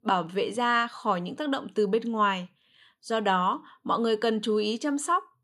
bảo vệ da khỏi những tác động từ bên ngoài. Do đó, mọi người cần chú ý chăm sóc